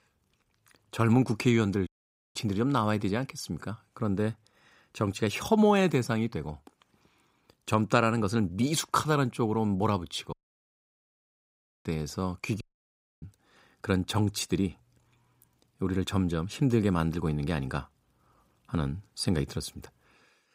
젊은 국회의원들, 정치인들이 좀 나와야 되지 않겠습니까? 그런데 정치가 혐오의 대상이 되고, 젊다라는 것은 미숙하다는 쪽으로 몰아붙이고, 대해서 귀 기울이지 않는 그런 정치들이 우리를 점점 힘들게 만들고 있는 게 아닌가 하는 생각이 들었습니다.